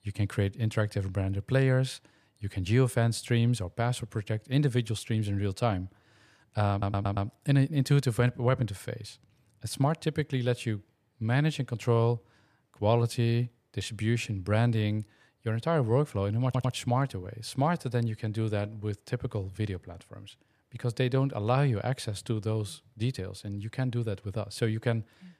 You can create interactive branded players. You can geo streams or password protect individual streams in real time um, in an intuitive web interface. A Smart typically lets you manage and control quality, distribution, branding, your entire workflow in a much smarter way. Smarter than you can do that with typical video platforms because they don't allow you access to those details, and you can do that with us. So you can